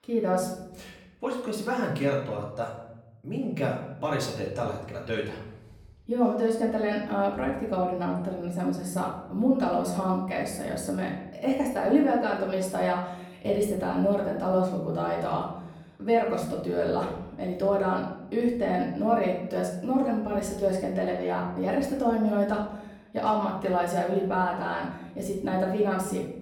Kiitos! Voisitko Essi vähän kertoa, että minkä parissa teet tällä hetkellä töitä? Joo, mä työskentelen uh, projektikoordinaattorina semmoisessa mun taloushankkeessa, jossa me ehkäistään ylivelkaantumista ja edistetään nuorten talouslukutaitoa verkostotyöllä. Eli tuodaan yhteen nuori työs, nuorten parissa työskenteleviä järjestötoimijoita ja ammattilaisia ylipäätään ja sitten näitä